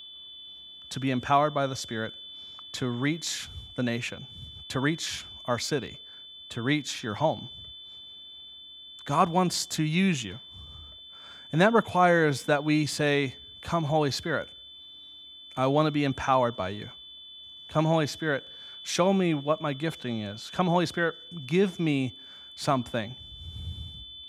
to be empowered by the Spirit to reach the nation, to reach our city, to reach your home. God wants to use you. And that requires that we say, Come, Holy Spirit. I want to be empowered by you. Come, Holy Spirit. Show me what my gifting is. Come, Holy Spirit, give me something.